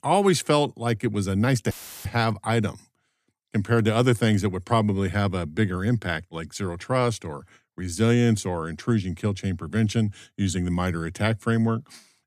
always felt like it was a nice to have item compared to other things that would probably have a bigger impact like zero trust or resilience or intrusion kill chain prevention using the mitre attack framework